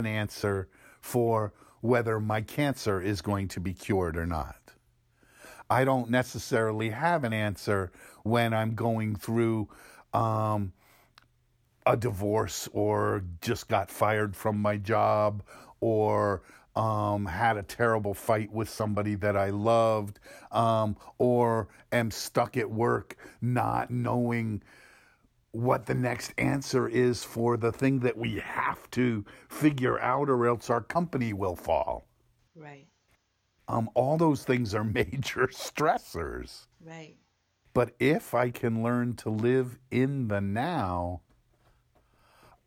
an answer for whether my cancer is going to be cured or not. I don't necessarily have an answer when I'm going through um, a divorce or just got fired from my job or um, had a terrible fight with somebody that I loved um, or am stuck at work not knowing what the next answer is for the thing that we have to figure out or else our company will fall. Right. Um, all those things are major stressors. Right. But if I can learn to live in the now,